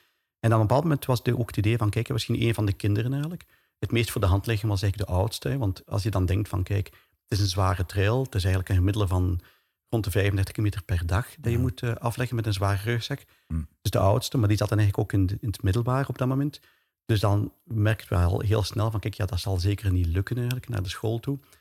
En dan op een bepaald moment was er ook het idee van kijken, misschien een van de kinderen eigenlijk, het meest voor de hand liggen was eigenlijk de oudste, want als je dan denkt van kijk, het is een zware trail, het is eigenlijk een gemiddelde van rond de 35 meter per dag dat mm. je moet afleggen met een zware rugzak, is mm. dus de oudste, maar die zat dan eigenlijk ook in het middelbaar op dat moment. Dus dan merkte ik wel heel snel van, kijk, ja, dat zal zeker niet lukken, eigenlijk, naar de school toe.